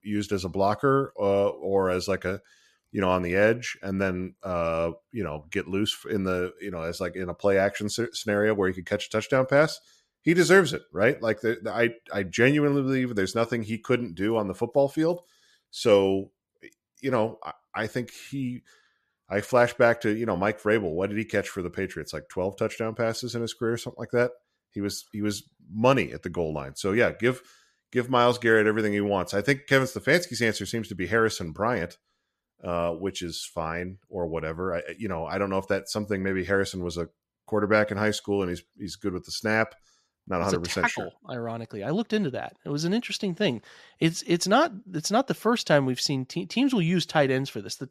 used as a blocker uh, or as like a you know on the edge and then uh, you know get loose in the you know as like in a play action scenario where he could catch a touchdown pass he deserves it right like the, the, i i genuinely believe there's nothing he couldn't do on the football field so you know i think he i flash back to you know mike Vrabel. what did he catch for the patriots like 12 touchdown passes in his career or something like that he was he was money at the goal line so yeah give give miles garrett everything he wants i think kevin Stefanski's answer seems to be harrison bryant uh, which is fine or whatever i you know i don't know if that's something maybe harrison was a quarterback in high school and he's he's good with the snap not 100% it's a tackle, sure ironically I looked into that it was an interesting thing it's it's not it's not the first time we've seen te- teams will use tight ends for this the